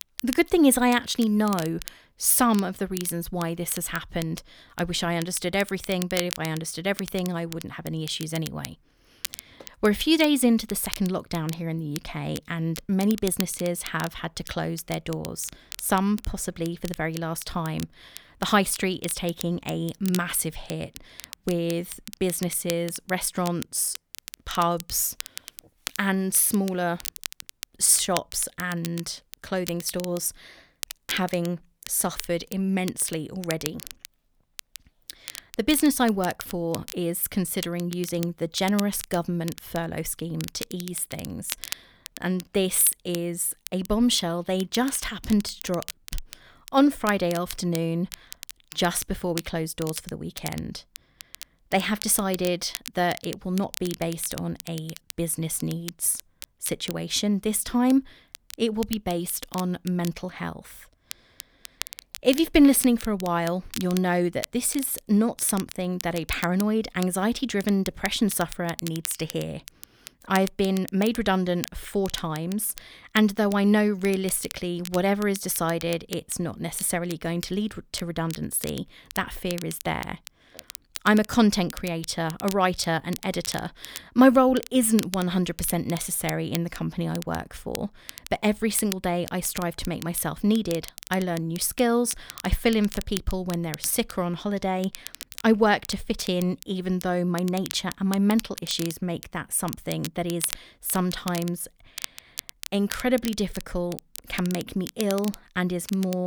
The good thing is, I actually know some of the reasons why this has happened. I wish I understood everything, but if I understood everything, I wouldn't have any issues anyway. We're a few days into the second lockdown here in the UK, and many businesses have had to close their doors, some possibly for the very last time. The high street is taking a massive hit, with businesses, restaurants, pubs, and smaller shops and clothing stores having suffered immensely already. The business I work for is considering using the generous government furlough scheme to ease things. And this is a bombshell they just happened to drop on Friday afternoon, just before we closed doors for the weekend. They have decided that it will not be based on a business needs situation this time, it will be based on mental health. If you've been listening for a while, you'll know that this is not something that a paranoid, anxiety driven depression sufferer needs to hear. I have been made redundant four times, and though I know realistically, whatever is decided, it's not necessarily going to lead to redundancy, that fear is there. I'm a content creator, a writer, an editor. My role isn't 100% necessary in the company I work for, but every single day I strive to make myself needed. I learn new skills, I fill in for people when they're sick or on holiday. I work to fit in, even though my nature and my mental issues make that something that is sometimes incredibly difficult, can make me ill, and is